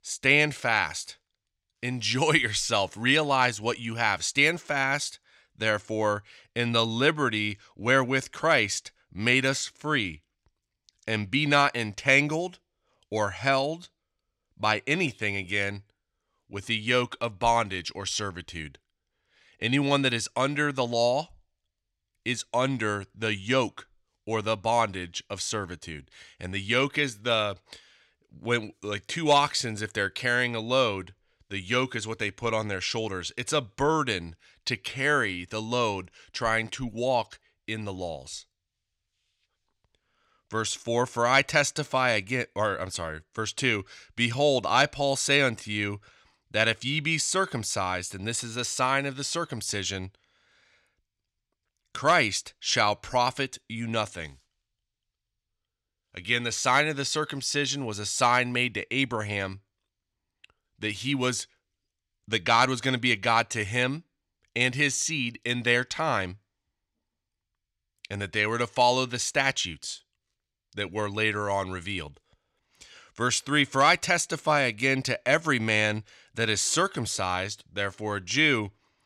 stand fast enjoy yourself realize what you have stand fast therefore in the liberty wherewith christ Made us free and be not entangled or held by anything again with the yoke of bondage or servitude. Anyone that is under the law is under the yoke or the bondage of servitude. And the yoke is the, when, like two oxen, if they're carrying a load, the yoke is what they put on their shoulders. It's a burden to carry the load trying to walk in the laws verse 4 for i testify again or i'm sorry verse 2 behold i Paul say unto you that if ye be circumcised and this is a sign of the circumcision christ shall profit you nothing again the sign of the circumcision was a sign made to abraham that he was that god was going to be a god to him and his seed in their time and that they were to follow the statutes That were later on revealed. Verse 3 For I testify again to every man that is circumcised, therefore a Jew,